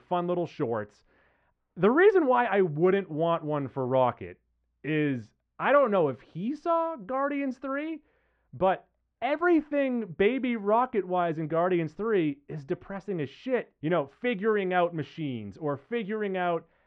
fun little shorts the reason why i wouldn't want one for rocket is i don't know if he saw guardians three but everything baby rocket wise in guardians 3 is depressing as shit you know figuring out machines or figuring out